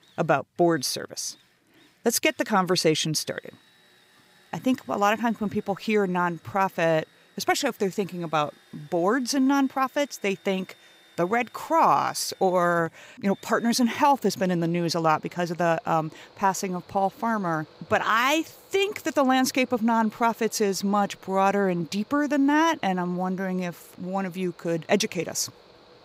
about board service. Let's get the conversation started. I think a lot of times when people hear nonprofit, especially if they're thinking about boards and nonprofits, they think, the red cross or you know partners in health has been in the news a lot because of the um, passing of paul farmer but i think that the landscape of nonprofits is much broader and deeper than that and i'm wondering if one of you could educate us